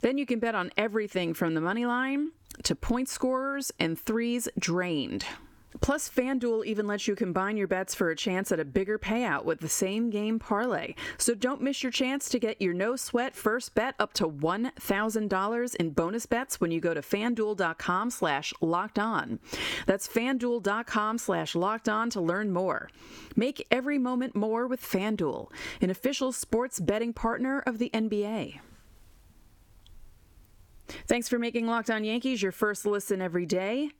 Then you can bet on everything from the money line to point scorers and threes drained. Plus, FanDuel even lets you combine your bets for a chance at a bigger payout with the same game parlay. So don't miss your chance to get your no sweat first bet up to $1,000 in bonus bets when you go to fanduel.com slash locked That's fanduel.com slash locked to learn more. Make every moment more with FanDuel, an official sports betting partner of the NBA. Thanks for making Locked On Yankees your first listen every day.